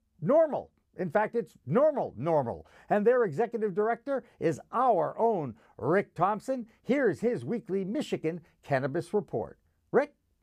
Normal. In fact, it's normal, normal. And their executive director is our own Rick Thompson. Here's his weekly Michigan Cannabis Report. Rick?